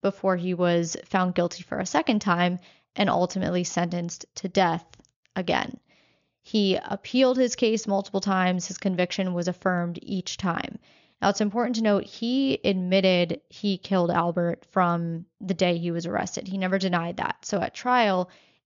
before he was found guilty for a second time and ultimately sentenced to death again. He appealed his case multiple times, his conviction was affirmed each time. Now it's important to note he admitted he killed Albert from the day he was arrested. He never denied that. So at trial,